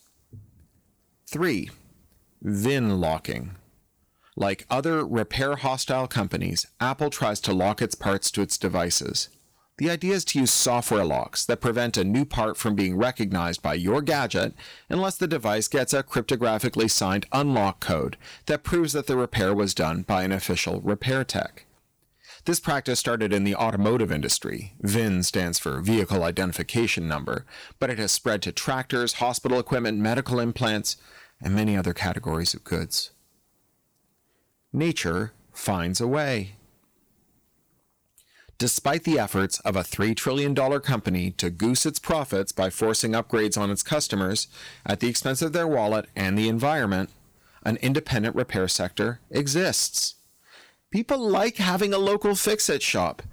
3. VIN Locking Like other repair hostile companies, Apple tries to lock its parts to its devices. The idea is to use software locks that prevent a new part from being recognized by your gadget unless the device gets a cryptographically signed unlock code that proves that the repair was done by an official repair tech. This practice started in the automotive industry. VIN stands for Vehicle Identification Number, but it has spread to tractors, hospital equipment, medical implants, and many other categories of goods. Nature finds a way. Despite the efforts of a $3 trillion company to goose its profits by forcing upgrades on its customers at the expense of their wallet and the environment, an independent repair sector exists. People like having a local fix it shop.